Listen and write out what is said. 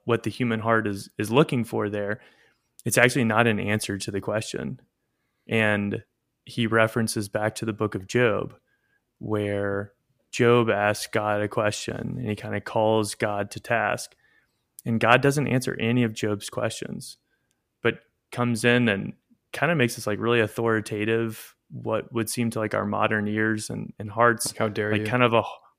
what the human heart is is looking for. There, it's actually not an answer to the question, and he references back to the book of Job, where Job asks God a question and he kind of calls God to task, and God doesn't answer any of Job's questions, but comes in and kind of makes us like really authoritative. What would seem to like our modern ears and, and hearts? How dare like, you. Kind of a.